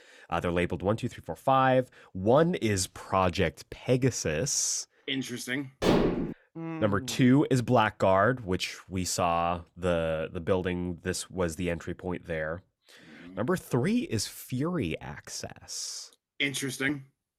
Uh, they're labeled one, two, three, four, five. One is Project Pegasus. Interesting. Number two is Blackguard, which we saw the the building. This was the entry point there. Number three is Fury Access. Interesting.